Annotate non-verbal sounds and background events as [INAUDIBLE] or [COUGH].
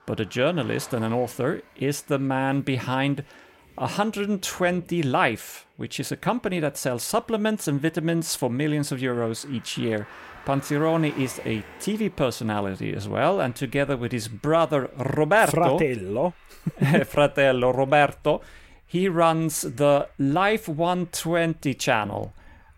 but a journalist and an author, is the man behind 120 Life, which is a company that sells supplements and vitamins for millions of euros each year. Panzironi is a TV personality as well and together with his brother Roberto, fratello, [LAUGHS] fratello Roberto, he runs the Life 120 channel